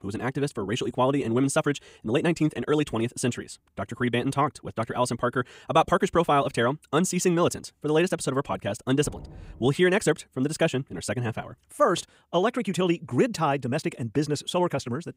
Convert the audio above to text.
who was an activist for racial equality and women's suffrage in the late 19th and early 20th centuries. Dr. Corey Banton talked with Dr. Allison Parker about Parker's profile of Terrell, unceasing militant, for the latest episode of our podcast, Undisciplined. We'll hear an excerpt from the discussion in our second half hour. First, Electric utility grid tied domestic and business solar customers that